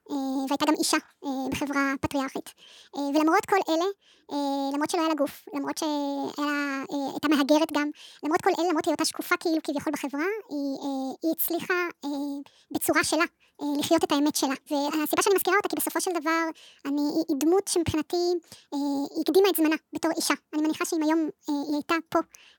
uh, והייתה גם אישה uh, בחברה פטריארכית. Uh, ולמרות כל אלה, uh, למרות שלא היה לה גוף, למרות שהייתה uh, מהגרת גם, למרות כל אלה, למרות היותה שקופה כאילו כביכול בחברה, היא, uh, היא הצליחה uh, בצורה שלה uh, לחיות את האמת שלה. והסיבה שאני מזכירה אותה, כי בסופו של דבר, אני, היא דמות שמבחינתי הקדימה את זמנה בתור אישה. אני מניחה שאם היום היא הייתה פה,